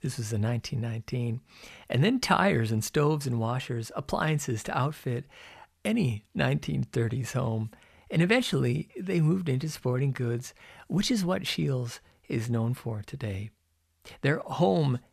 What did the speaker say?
This was in 1919. And then tires and stoves and washers, appliances to outfit any 1930s home. And eventually, they moved into sporting goods, which is what Shields is known for today. Their home